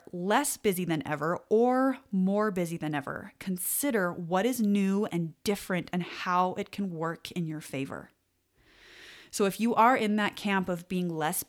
less busy than ever or more busy than ever consider what is new and different and how it can work in your favor so if you are in that camp of being less